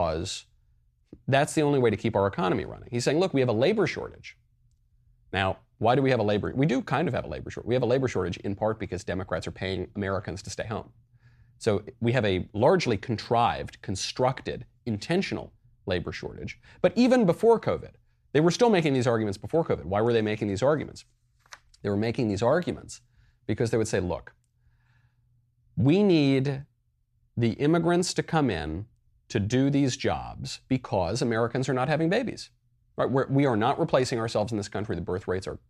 that's the only way to keep our economy running he's saying look we have a labor shortage now why do we have a labor we do kind of have a labor shortage we have a labor shortage in part because democrats are paying americans to stay home so we have a largely contrived constructed intentional labor shortage but even before covid They were still making these arguments before COVID. Why were they making these arguments? They were making these arguments because they would say, look, we need the immigrants to come in to do these jobs because Americans are not having babies. We are not replacing ourselves in this country. The birth rates are